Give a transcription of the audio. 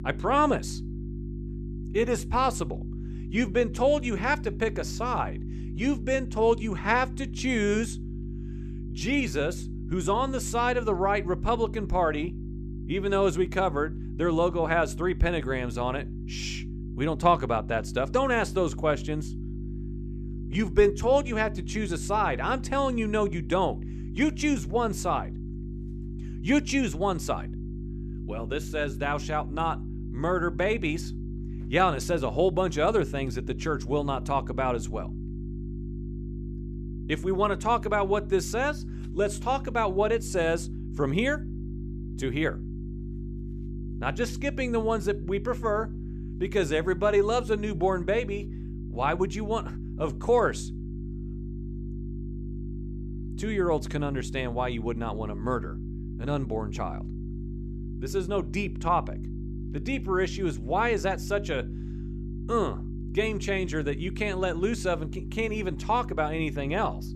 I promise. it is possible. You've been told you have to pick a side. You've been told you have to choose. Jesus, who's on the side of the right Republican Party, even though, as we covered, their logo has three pentagrams on it. Shh, we don't talk about that stuff. Don't ask those questions. You've been told you have to choose a side. I'm telling you, no, you don't. You choose one side. You choose one side. Well, this says, Thou shalt not murder babies. Yeah, and it says a whole bunch of other things that the church will not talk about as well. If we want to talk about what this says, let's talk about what it says from here to here. Not just skipping the ones that we prefer, because everybody loves a newborn baby. Why would you want, of course, two year olds can understand why you would not want to murder an unborn child. This is no deep topic. The deeper issue is why is that such a, uh, game changer that you can't let loose of and can't even talk about anything else